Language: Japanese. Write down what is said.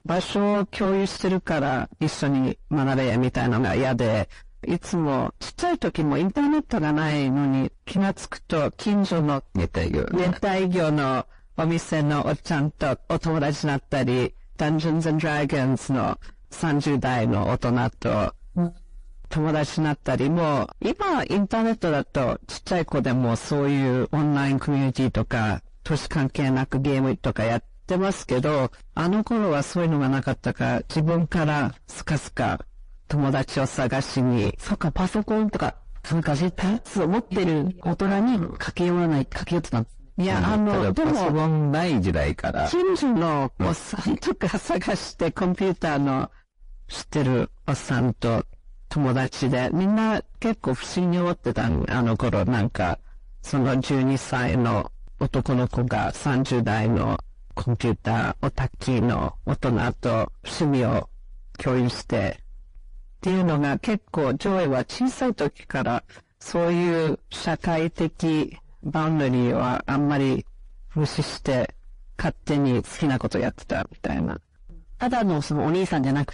場所を共有してるから一緒に学べみたいのが嫌でいつもちっちゃい時もインターネットがないのに気が付くと近所の熱帯魚の。お店のおっちゃんとお友達になったり、Dungeons&Dragons の30代の大人と友達になったりも、今、インターネットだと、ちっちゃい子でもそういうオンラインコミュニティとか、都市関係なくゲームとかやってますけど、あの頃はそういうのがなかったか、ら自分からすかすか友達を探しに、そっか、パソコンとか、そういうガジェットを持ってる大人に駆け寄らない、駆け寄ってた。いや、うん、あのでも近所のおっさんとか探してコンピューターの知ってるおっさんと友達でみんな結構不思議に思ってたのあの頃なんかその12歳の男の子が30代のコンピューターオタッキーの大人と趣味を共有してっていうのが結構上位は小さい時からそういう社会的バウンドリーはあんまり無視して勝手に好きなことをやってたみたいな。ただのそのお兄さんじゃなく